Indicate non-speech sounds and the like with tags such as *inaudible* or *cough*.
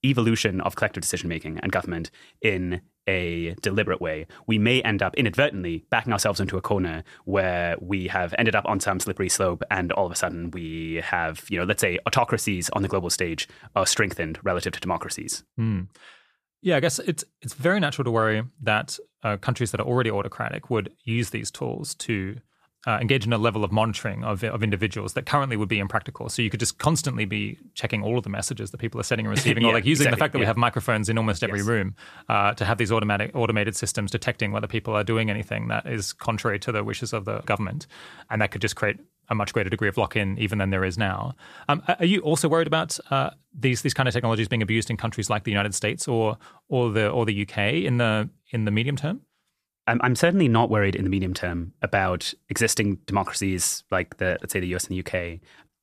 evolution of collective decision making and government in a deliberate way we may end up inadvertently backing ourselves into a corner where we have ended up on some slippery slope and all of a sudden we have you know let's say autocracies on the global stage are strengthened relative to democracies. Mm. Yeah I guess it's it's very natural to worry that uh, countries that are already autocratic would use these tools to uh, engage in a level of monitoring of of individuals that currently would be impractical. So you could just constantly be checking all of the messages that people are sending and receiving, *laughs* yeah, or like using exactly. the fact that yeah. we have microphones in almost every yes. room uh, to have these automatic automated systems detecting whether people are doing anything that is contrary to the wishes of the government, and that could just create a much greater degree of lock in even than there is now. Um, are you also worried about uh, these these kind of technologies being abused in countries like the United States or or the or the UK in the in the medium term? i'm certainly not worried in the medium term about existing democracies like the, let's say the us and the uk